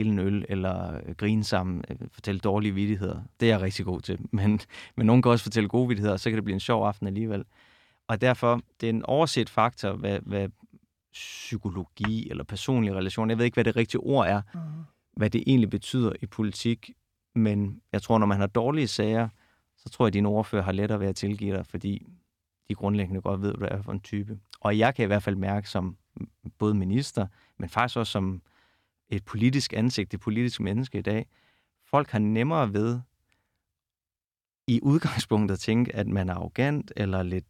en øl eller grine sammen, øh, fortælle dårlige vidigheder. det er jeg rigtig god til, men, men nogen kan også fortælle gode vidigheder, og så kan det blive en sjov aften alligevel. Og derfor det er en overset faktor, hvad, hvad psykologi eller personlig relationer, jeg ved ikke hvad det rigtige ord er, mm. hvad det egentlig betyder i politik. Men jeg tror, når man har dårlige sager, så tror jeg, at dine ordfører har lettere ved at være dig, fordi de grundlæggende godt ved, hvad du er for en type. Og jeg kan i hvert fald mærke som både minister, men faktisk også som et politisk ansigt, et politisk menneske i dag, folk har nemmere ved. I udgangspunktet tænke, at man er arrogant eller